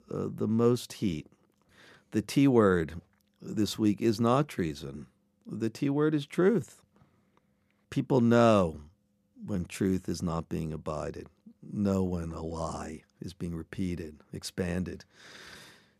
the most heat. The T word this week is not treason, the T word is truth. People know. When truth is not being abided, no when a lie is being repeated, expanded.